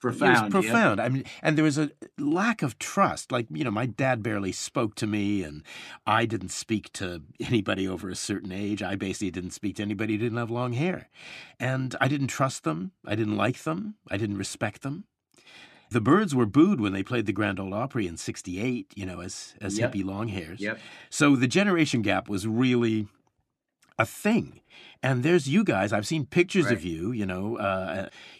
It was profound. Yeah. I mean and there was a lack of trust. Like, you know, my dad barely spoke to me and I didn't speak to anybody over a certain age. I basically didn't speak to anybody who didn't have long hair. And I didn't trust them. I didn't like them. I didn't respect them. The birds were booed when they played the Grand Old Opry in sixty eight, you know, as as yeah. hippie long hairs. Yeah. So the generation gap was really a thing and there's you guys i've seen pictures right. of you you know uh,